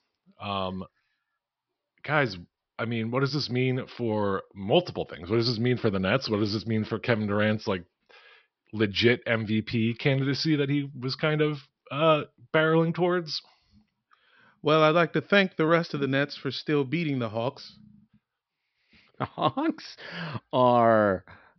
Um, guys, I mean, what does this mean for multiple things? What does this mean for the Nets? What does this mean for Kevin Durant's like legit MVP candidacy that he was kind of uh barreling towards? Well, I'd like to thank the rest of the Nets for still beating the Hawks. The Hawks are